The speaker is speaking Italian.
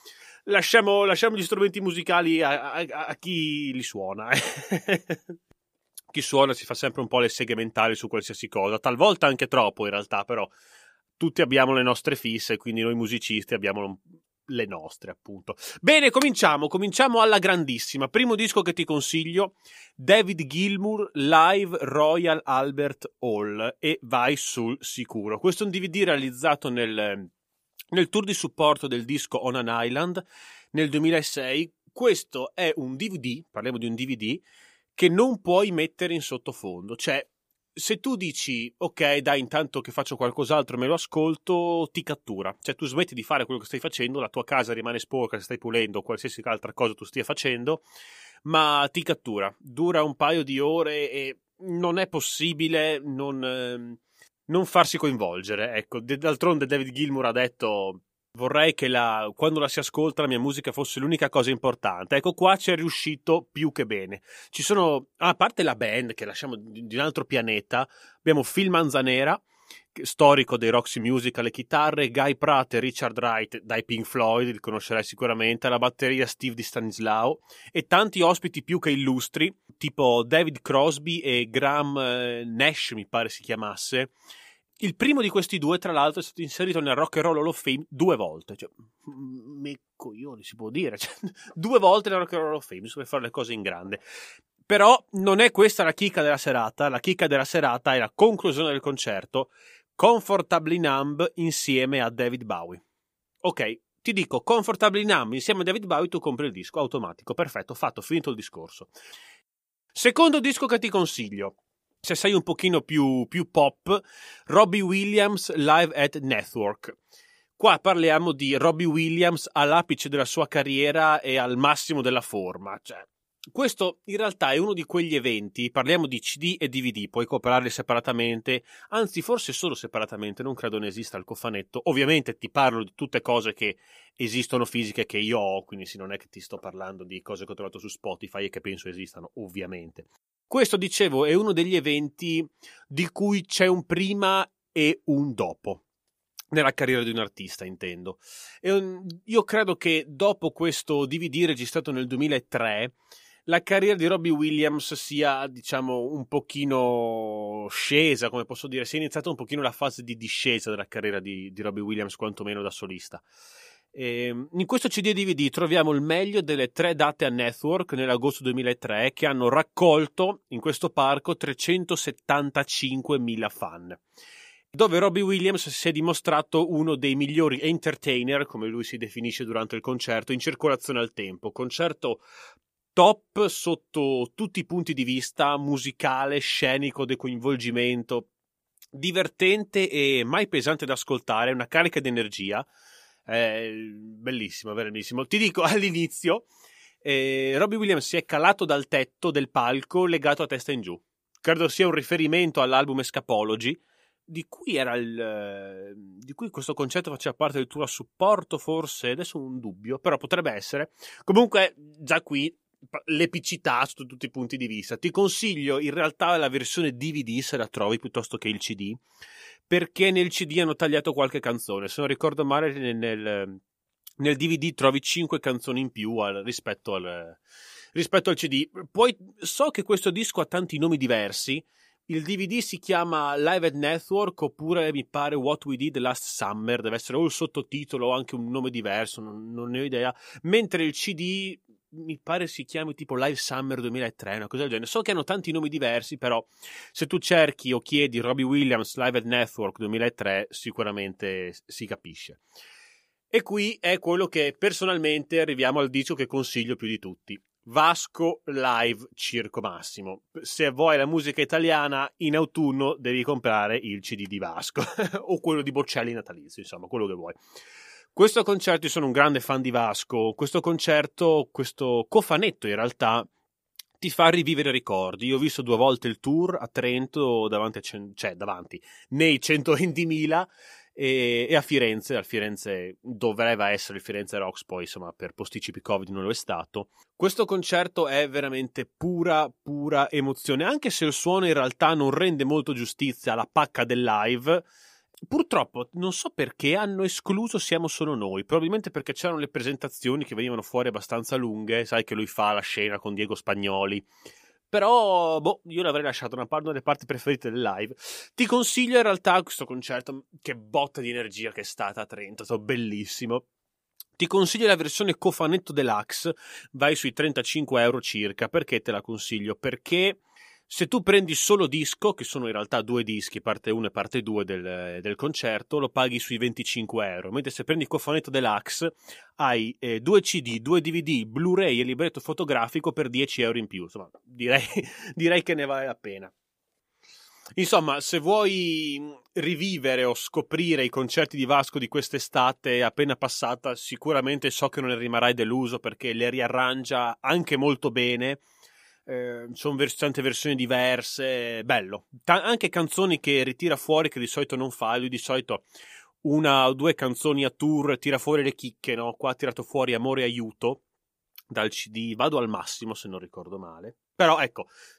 lasciamo, lasciamo gli strumenti musicali a, a, a chi li suona. chi suona si fa sempre un po' le seghe mentali su qualsiasi cosa, talvolta anche troppo in realtà, però. Tutti abbiamo le nostre fisse, quindi noi musicisti abbiamo le nostre, appunto. Bene, cominciamo! Cominciamo alla grandissima. Primo disco che ti consiglio, David Gilmour, Live Royal Albert Hall, e vai sul sicuro. Questo è un DVD realizzato nel, nel tour di supporto del disco On an Island nel 2006. Questo è un DVD, parliamo di un DVD, che non puoi mettere in sottofondo. cioè. Se tu dici, ok, dai, intanto che faccio qualcos'altro e me lo ascolto, ti cattura. Cioè, tu smetti di fare quello che stai facendo, la tua casa rimane sporca se stai pulendo o qualsiasi altra cosa tu stia facendo, ma ti cattura. Dura un paio di ore e non è possibile non, eh, non farsi coinvolgere. Ecco, d'altronde David Gilmour ha detto... Vorrei che la, quando la si ascolta la mia musica fosse l'unica cosa importante. Ecco, qua ci è riuscito più che bene. Ci sono, a parte la band, che lasciamo di un altro pianeta, abbiamo Phil Manzanera, storico dei Roxy Music alle chitarre, Guy Pratt e Richard Wright dai Pink Floyd, li conoscerai sicuramente, la batteria Steve di Stanislao, e tanti ospiti più che illustri, tipo David Crosby e Graham Nash, mi pare si chiamasse, il primo di questi due, tra l'altro, è stato inserito nel rock and roll of fame due volte. Cioè, coglioni si può dire, cioè, due volte nel rock and roll of fame, so per fare le cose in grande. Però non è questa la chicca della serata, la chicca della serata è la conclusione del concerto Comfortably Numb insieme a David Bowie. Ok, ti dico, Comfortably Numb, insieme a David Bowie tu compri il disco automatico, perfetto, fatto, finito il discorso. Secondo disco che ti consiglio se sei un pochino più, più pop Robbie Williams Live at Network qua parliamo di Robbie Williams all'apice della sua carriera e al massimo della forma cioè, questo in realtà è uno di quegli eventi parliamo di CD e DVD puoi comprarli separatamente anzi forse solo separatamente non credo ne esista il cofanetto ovviamente ti parlo di tutte cose che esistono fisiche che io ho quindi se non è che ti sto parlando di cose che ho trovato su Spotify e che penso esistano ovviamente questo, dicevo, è uno degli eventi di cui c'è un prima e un dopo nella carriera di un artista, intendo. E io credo che dopo questo DVD registrato nel 2003, la carriera di Robbie Williams sia diciamo, un pochino scesa, come posso dire, sia iniziata un pochino la fase di discesa della carriera di, di Robbie Williams, quantomeno da solista. In questo cd DVD troviamo il meglio delle tre date a network nell'agosto 2003 che hanno raccolto in questo parco 375.000 fan, dove Robbie Williams si è dimostrato uno dei migliori entertainer, come lui si definisce durante il concerto, in circolazione al tempo. Concerto top sotto tutti i punti di vista, musicale, scenico, di coinvolgimento, divertente e mai pesante da ascoltare. Una carica di energia. Eh, bellissimo, bellissimo. Ti dico all'inizio, eh, Robbie Williams si è calato dal tetto del palco legato a testa in giù, credo sia un riferimento all'album Escapology, di cui, era il, eh, di cui questo concetto faceva parte del tuo supporto forse, adesso un dubbio, però potrebbe essere, comunque già qui l'epicità sotto tutti i punti di vista, ti consiglio in realtà la versione DVD se la trovi piuttosto che il CD, perché nel CD hanno tagliato qualche canzone, se non ricordo male, nel, nel DVD trovi 5 canzoni in più rispetto al, rispetto al CD. Poi so che questo disco ha tanti nomi diversi: il DVD si chiama Live at Network oppure mi pare What We Did Last Summer, deve essere o il sottotitolo o anche un nome diverso, non, non ne ho idea. Mentre il CD. Mi pare si chiami tipo Live Summer 2003, una cosa del genere. So che hanno tanti nomi diversi, però se tu cerchi o chiedi Robbie Williams Live at Network 2003, sicuramente si capisce. E qui è quello che personalmente arriviamo al disco che consiglio più di tutti. Vasco Live Circo Massimo. Se vuoi la musica italiana, in autunno devi comprare il CD di Vasco o quello di Boccelli Natalizio, insomma, quello che vuoi. Questo concerto, io sono un grande fan di Vasco, questo concerto, questo cofanetto in realtà ti fa rivivere ricordi. Io ho visto due volte il tour a Trento, davanti a cen- cioè davanti, nei 120.000 e, e a Firenze, a Firenze doveva essere il Firenze Rocks, poi insomma per posticipi Covid non lo è stato. Questo concerto è veramente pura, pura emozione, anche se il suono in realtà non rende molto giustizia alla pacca del live. Purtroppo non so perché hanno escluso Siamo Solo Noi, probabilmente perché c'erano le presentazioni che venivano fuori abbastanza lunghe, sai che lui fa la scena con Diego Spagnoli. Però, boh, io l'avrei lasciato una parte una delle parti preferite del live. Ti consiglio in realtà questo concerto, che botta di energia che è stata a 30, bellissimo. Ti consiglio la versione cofanetto Deluxe, vai sui 35 euro circa, perché te la consiglio? Perché. Se tu prendi solo disco, che sono in realtà due dischi, parte 1 e parte 2 del, del concerto, lo paghi sui 25 euro. Mentre se prendi il cofanetto deluxe, hai eh, due CD, due DVD, Blu-ray e libretto fotografico per 10 euro in più. Insomma, direi, direi che ne vale la pena. Insomma, se vuoi rivivere o scoprire i concerti di Vasco di quest'estate appena passata, sicuramente so che non ne rimarrai deluso perché le riarrangia anche molto bene. Eh, sono tante versioni, versioni diverse. Bello, Ta- anche canzoni che ritira fuori, che di solito non fa. Lui di solito, una o due canzoni a tour, tira fuori le chicche. No, qua ha tirato fuori Amore e Aiuto dal cd. Vado al massimo, se non ricordo male. però ecco.